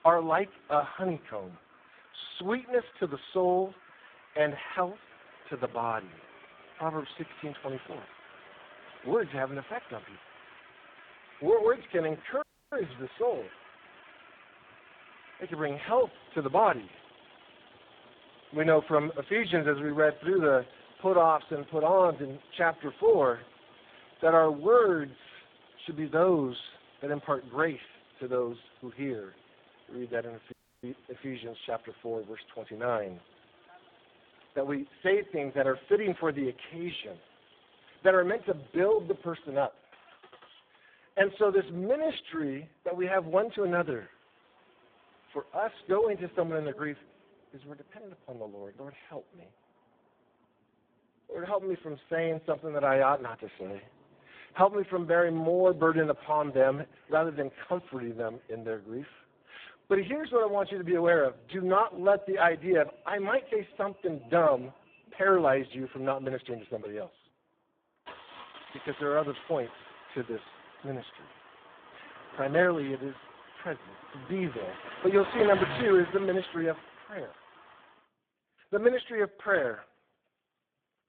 are like a honeycomb, sweetness to the soul and health to the body. Proverbs 16:24. Words have an effect on people. Words can encourage the soul they can bring health to the body we know from ephesians as we read through the put-offs and put-ons in chapter 4 that our words should be those that impart grace to those who hear we read that in ephesians chapter 4 verse 29 that we say things that are fitting for the occasion that are meant to build the person up and so this ministry that we have one to another for us going to someone in their grief is we're dependent upon the lord lord help me lord help me from saying something that i ought not to say help me from bearing more burden upon them rather than comforting them in their grief but here's what i want you to be aware of do not let the idea of i might say something dumb paralyze you from not ministering to somebody else because there are other points to this ministry primarily it is Presence, to be there. But you'll see, number two is the ministry of prayer. The ministry of prayer.